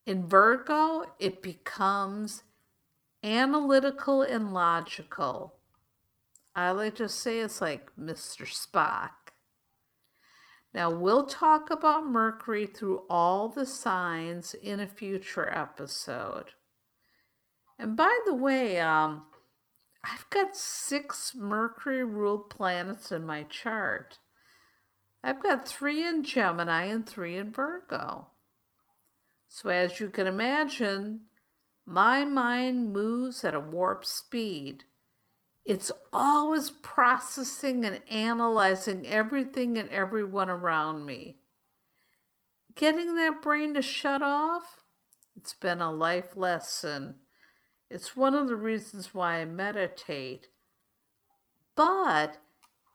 In Virgo, it becomes analytical and logical. I like to say it's like Mr. Spock. Now, we'll talk about Mercury through all the signs in a future episode. And by the way, um, I've got six Mercury ruled planets in my chart. I've got three in Gemini and three in Virgo. So, as you can imagine, my mind moves at a warp speed, it's always processing and analyzing everything and everyone around me. Getting that brain to shut off? It's been a life lesson. It's one of the reasons why I meditate. But,